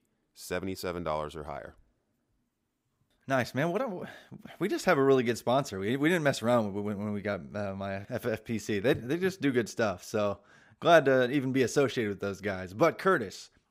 $77 or higher. Nice, man. What a, we just have a really good sponsor. We, we didn't mess around when we got uh, my FFPC. They, they just do good stuff. So glad to even be associated with those guys. But, Curtis,